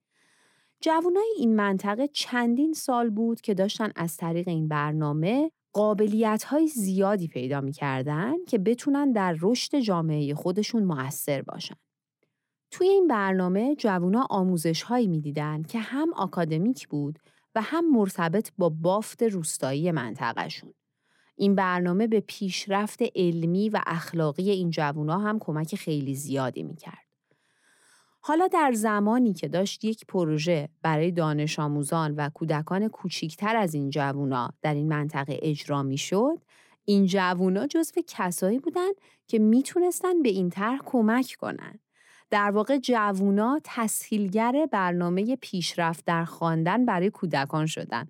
جوونهای این منطقه چندین سال بود که داشتن از طریق این برنامه قابلیت های زیادی پیدا می کردن که بتونن در رشد جامعه خودشون موثر باشن. توی این برنامه جوونا ها آموزش هایی که هم آکادمیک بود و هم مرتبط با بافت روستایی منطقهشون. این برنامه به پیشرفت علمی و اخلاقی این جوونا هم کمک خیلی زیادی می کرد. حالا در زمانی که داشت یک پروژه برای دانش آموزان و کودکان کوچکتر از این جوونا در این منطقه اجرا می شد، این جوونا جزو کسایی بودند که می به این طرح کمک کنند. در واقع جوونا تسهیلگر برنامه پیشرفت در خواندن برای کودکان